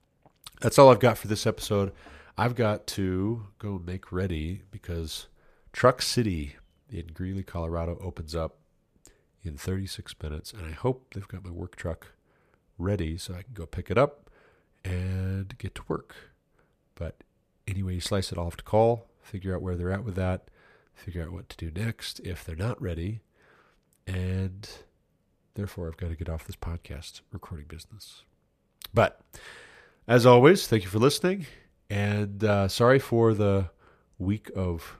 That's all I've got for this episode. I've got to go make ready because Truck City in Greeley, Colorado, opens up in 36 minutes. And I hope they've got my work truck ready so I can go pick it up. And get to work. But anyway, you slice it off to call, figure out where they're at with that, figure out what to do next if they're not ready. And therefore, I've got to get off this podcast recording business. But as always, thank you for listening. And uh, sorry for the week of